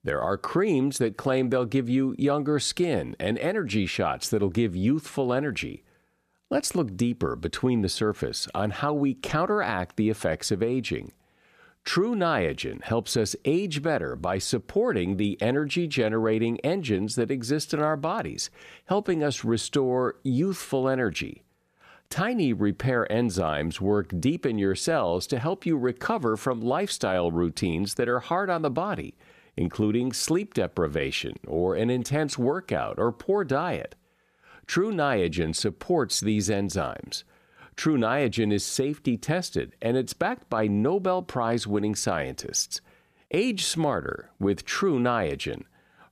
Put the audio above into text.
There are creams that claim they'll give you younger skin and energy shots that'll give youthful energy. Let's look deeper between the surface on how we counteract the effects of aging. True Niogen helps us age better by supporting the energy generating engines that exist in our bodies, helping us restore youthful energy. Tiny repair enzymes work deep in your cells to help you recover from lifestyle routines that are hard on the body including sleep deprivation or an intense workout or poor diet true niagen supports these enzymes true niagen is safety tested and it's backed by nobel prize winning scientists age smarter with true niagen